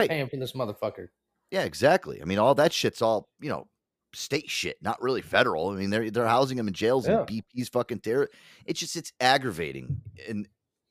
paying for this motherfucker. Yeah, exactly. I mean, all that shit's all you know. State shit, not really federal. I mean, they're they're housing them in jails yeah. and BP's fucking terror. It's just it's aggravating. And